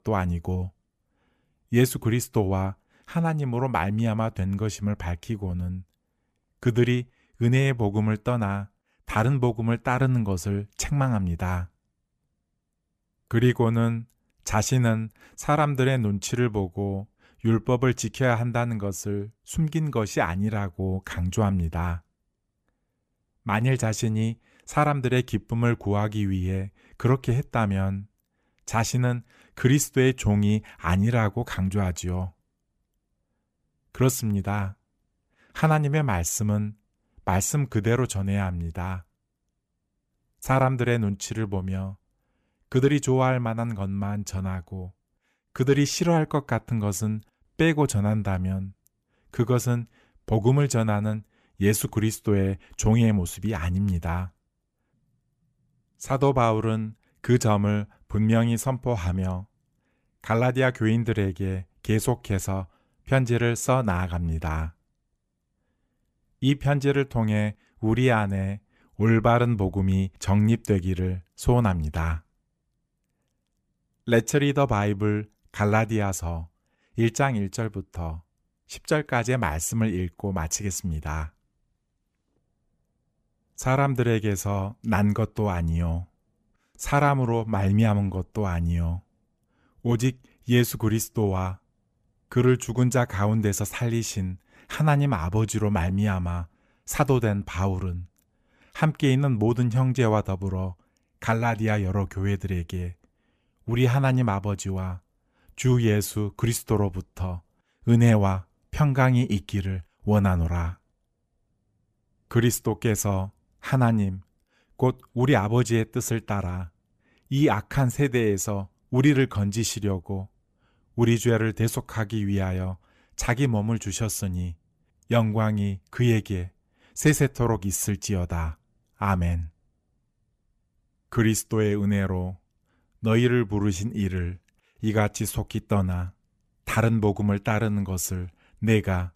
아니고 예수 그리스도와 하나님으로 말미암아 된 것임을 밝히고는 그들이 은혜의 복음을 떠나 다른 복음을 따르는 것을 책망합니다. 그리고는 자신은 사람들의 눈치를 보고 율법을 지켜야 한다는 것을 숨긴 것이 아니라고 강조합니다. 만일 자신이 사람들의 기쁨을 구하기 위해 그렇게 했다면 자신은 그리스도의 종이 아니라고 강조하지요. 그렇습니다. 하나님의 말씀은 말씀 그대로 전해야 합니다. 사람들의 눈치를 보며 그들이 좋아할 만한 것만 전하고 그들이 싫어할 것 같은 것은 빼고 전한다면 그것은 복음을 전하는 예수 그리스도의 종의 모습이 아닙니다. 사도 바울은 그 점을 분명히 선포하며 갈라디아 교인들에게 계속해서 편지를 써 나아갑니다. 이 편지를 통해 우리 안에 올바른 복음이 정립되기를 소원합니다. 레츠리더 바이블 갈라디아서 1장 1절부터 10절까지의 말씀을 읽고 마치겠습니다. 사람들에게서 난 것도 아니요. 사람으로 말미암은 것도 아니요. 오직 예수 그리스도와 그를 죽은 자 가운데서 살리신 하나님 아버지로 말미암아 사도된 바울은 함께 있는 모든 형제와 더불어 갈라디아 여러 교회들에게 우리 하나님 아버지와 주 예수 그리스도로부터 은혜와 평강이 있기를 원하노라. 그리스도께서 하나님, 곧 우리 아버지의 뜻을 따라 이 악한 세대에서 우리를 건지시려고 우리 죄를 대속하기 위하여 자기 몸을 주셨으니 영광이 그에게 세세토록 있을지어다. 아멘. 그리스도의 은혜로 너희를 부르신 이를 이같이 속히 떠나 다른 복음을 따르는 것을 내가